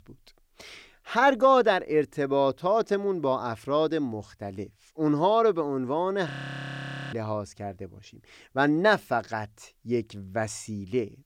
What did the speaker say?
بود هرگاه در ارتباطاتمون با افراد مختلف اونها رو به عنوان لحاظ کرده باشیم و نه فقط یک وسیله